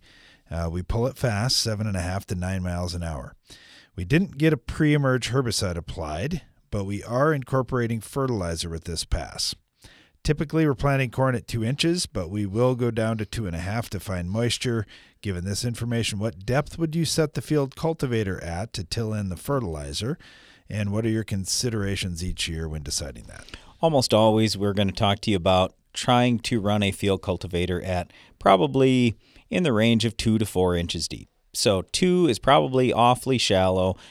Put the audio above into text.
uh, we pull it fast, seven and a half to nine miles an hour. We didn't get a pre emerge herbicide applied, but we are incorporating fertilizer with this pass. Typically, we're planting corn at two inches, but we will go down to two and a half to find moisture. Given this information, what depth would you set the field cultivator at to till in the fertilizer? And what are your considerations each year when deciding that? Almost always, we're going to talk to you about trying to run a field cultivator at probably. In the range of two to four inches deep. So two is probably awfully shallow.